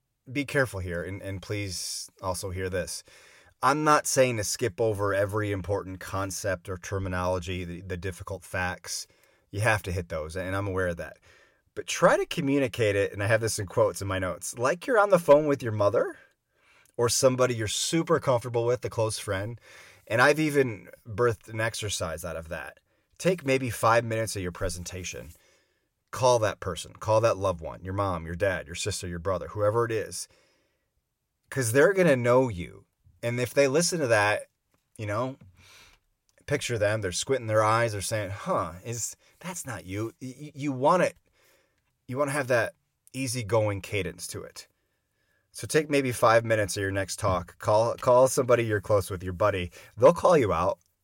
be careful here and, and please also hear this. I'm not saying to skip over every important concept or terminology, the, the difficult facts. You have to hit those, and I'm aware of that. But try to communicate it, and I have this in quotes in my notes like you're on the phone with your mother or somebody you're super comfortable with, a close friend. And I've even birthed an exercise out of that. Take maybe five minutes of your presentation. Call that person. Call that loved one—your mom, your dad, your sister, your brother, whoever it is. Because they're gonna know you, and if they listen to that, you know, picture them—they're squinting their eyes, they're saying, "Huh? Is that's not you?" You want it. You want to have that easygoing cadence to it. So take maybe five minutes of your next talk. Call call somebody you're close with, your buddy. They'll call you out.